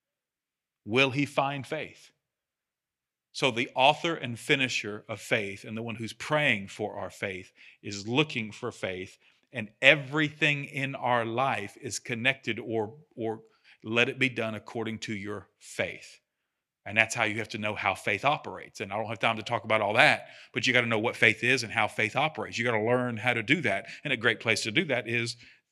Will he find faith? So the author and finisher of faith and the one who's praying for our faith is looking for faith, and everything in our life is connected or or, let it be done according to your faith and that's how you have to know how faith operates and i don't have time to talk about all that but you got to know what faith is and how faith operates you got to learn how to do that and a great place to do that is